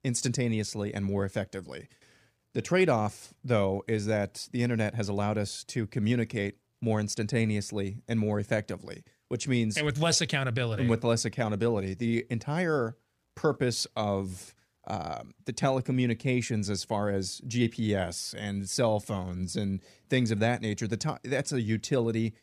instantaneously and more effectively. The trade-off, though, is that the internet has allowed us to communicate more instantaneously and more effectively, which means and with less accountability. And with less accountability, the entire purpose of uh, the telecommunications, as far as GPS and cell phones and things of that nature, the t- that's a utility